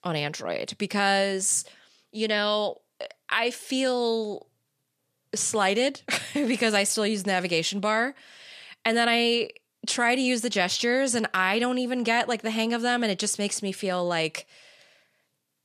on Android? Because, you know, I feel slighted because I still use the navigation bar. And then I... Try to use the gestures, and I don't even get like the hang of them, and it just makes me feel like,